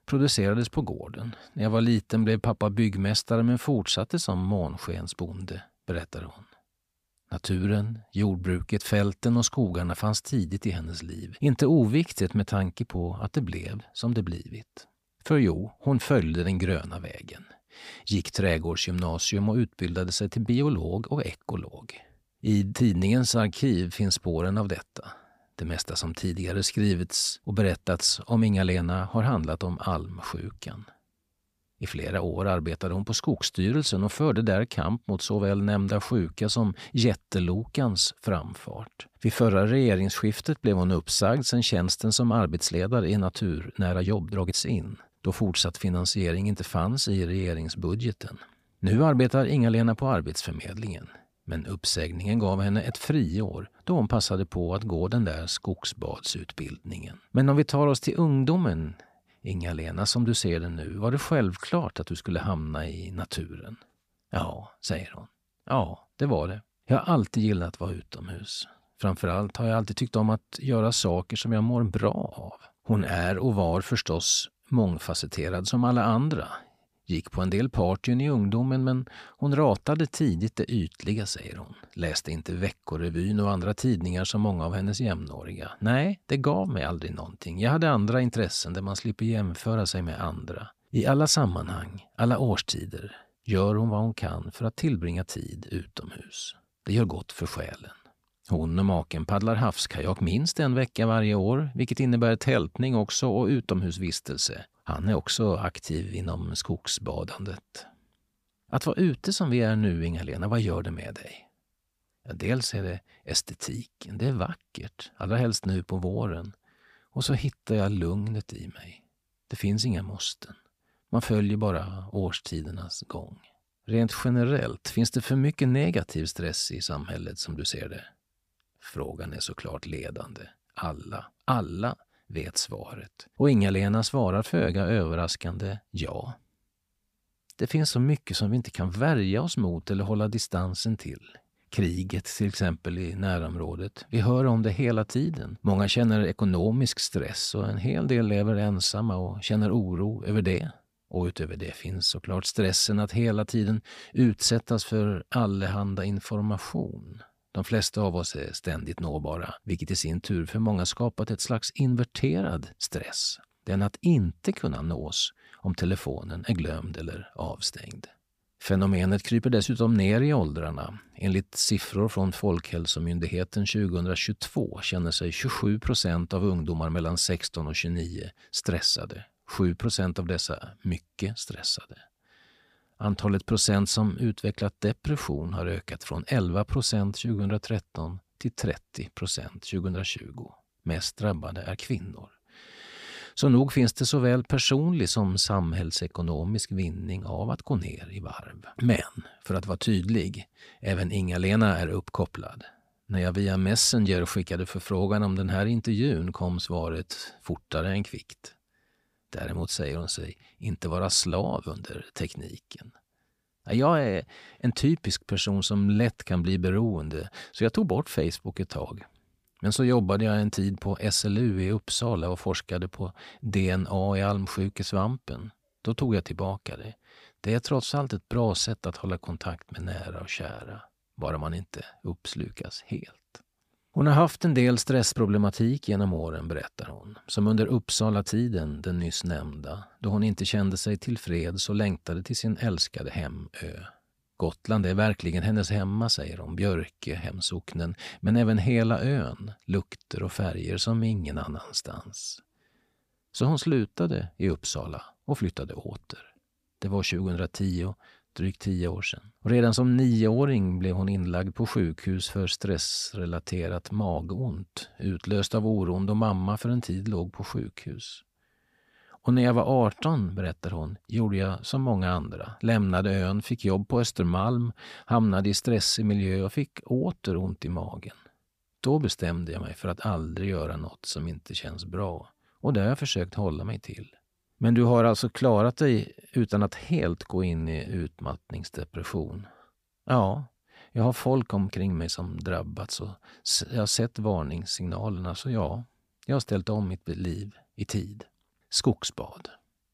producerades på gården. När jag var liten blev pappa byggmästare men fortsatte som månskensbonde, berättar hon. Naturen, jordbruket, fälten och skogarna fanns tidigt i hennes liv. Inte oviktigt med tanke på att det blev som det blivit. För jo, hon följde den gröna vägen. Gick trädgårdsgymnasium och utbildade sig till biolog och ekolog. I tidningens arkiv finns spåren av detta. Det mesta som tidigare skrivits och berättats om Inga-Lena har handlat om almsjukan. I flera år arbetade hon på Skogsstyrelsen och förde där kamp mot såväl nämnda sjuka som jättelokans framfart. Vid förra regeringsskiftet blev hon uppsagd sedan tjänsten som arbetsledare i naturnära jobb dragits in, då fortsatt finansiering inte fanns i regeringsbudgeten. Nu arbetar Inga-Lena på Arbetsförmedlingen, men uppsägningen gav henne ett friår då hon passade på att gå den där skogsbadsutbildningen. Men om vi tar oss till ungdomen Inga-Lena, som du ser det nu, var det självklart att du skulle hamna i naturen? Ja, säger hon. Ja, det var det. Jag har alltid gillat att vara utomhus. Framförallt har jag alltid tyckt om att göra saker som jag mår bra av. Hon är och var förstås mångfacetterad som alla andra. Gick på en del partier i ungdomen men hon ratade tidigt det ytliga, säger hon. Läste inte veckorevyn och andra tidningar som många av hennes jämnåriga. Nej, det gav mig aldrig någonting. Jag hade andra intressen där man slipper jämföra sig med andra. I alla sammanhang, alla årstider, gör hon vad hon kan för att tillbringa tid utomhus. Det gör gott för själen. Hon och maken paddlar havskajak minst en vecka varje år, vilket innebär tältning också och utomhusvistelse. Han är också aktiv inom skogsbadandet. Att vara ute som vi är nu, Inga-Lena, vad gör det med dig? Ja, dels är det estetiken. Det är vackert, allra helst nu på våren. Och så hittar jag lugnet i mig. Det finns inga måsten. Man följer bara årstidernas gång. Rent generellt finns det för mycket negativ stress i samhället, som du ser det. Frågan är såklart ledande. Alla, alla, vet svaret. Och Inga-Lena svarar för öga överraskande ja. Det finns så mycket som vi inte kan värja oss mot eller hålla distansen till. Kriget till exempel i närområdet. Vi hör om det hela tiden. Många känner ekonomisk stress och en hel del lever ensamma och känner oro över det. Och utöver det finns såklart stressen att hela tiden utsättas för allehanda information. De flesta av oss är ständigt nåbara, vilket i sin tur för många skapat ett slags inverterad stress. Den att inte kunna nås om telefonen är glömd eller avstängd. Fenomenet kryper dessutom ner i åldrarna. Enligt siffror från Folkhälsomyndigheten 2022 känner sig 27 av ungdomar mellan 16 och 29 stressade. 7 av dessa mycket stressade. Antalet procent som utvecklat depression har ökat från 11 procent 2013 till 30 procent 2020. Mest drabbade är kvinnor. Så nog finns det såväl personlig som samhällsekonomisk vinning av att gå ner i varv. Men, för att vara tydlig, även Inga-Lena är uppkopplad. När jag via Messenger skickade förfrågan om den här intervjun kom svaret fortare än kvickt. Däremot säger hon sig inte vara slav under tekniken. Jag är en typisk person som lätt kan bli beroende så jag tog bort Facebook ett tag. Men så jobbade jag en tid på SLU i Uppsala och forskade på DNA i almsjukesvampen. Då tog jag tillbaka det. Det är trots allt ett bra sätt att hålla kontakt med nära och kära. Bara man inte uppslukas helt. Hon har haft en del stressproblematik genom åren, berättar hon. Som under Uppsala-tiden, den nyss nämnda, då hon inte kände sig till fred så längtade till sin älskade hemö. Gotland är verkligen hennes hemma, säger hon. Björke, hemsoknen, Men även hela ön. Lukter och färger som ingen annanstans. Så hon slutade i Uppsala och flyttade åter. Det var 2010 drygt tio år sedan. Och redan som nioåring blev hon inlagd på sjukhus för stressrelaterat magont utlöst av oron då mamma för en tid låg på sjukhus. Och när jag var 18, berättar hon, gjorde jag som många andra. Lämnade ön, fick jobb på Östermalm, hamnade i stressig miljö och fick åter ont i magen. Då bestämde jag mig för att aldrig göra något som inte känns bra. Och där har jag försökt hålla mig till. Men du har alltså klarat dig utan att helt gå in i utmattningsdepression. Ja, jag har folk omkring mig som drabbats och jag har sett varningssignalerna, så ja, jag har ställt om mitt liv i tid. Skogsbad.